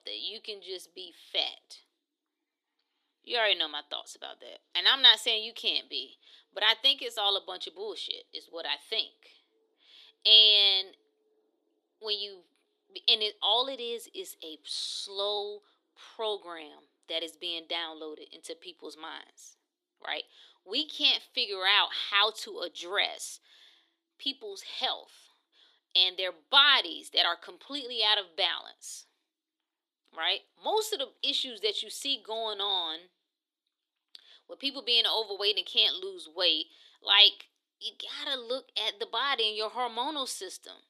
that you can just be fat. You already know my thoughts about that. And I'm not saying you can't be, but I think it's all a bunch of bullshit. Is what I think. And when you and it all it is is a slow program that is being downloaded into people's minds, right? We can't figure out how to address people's health and their bodies that are completely out of balance right most of the issues that you see going on with people being overweight and can't lose weight like you got to look at the body and your hormonal system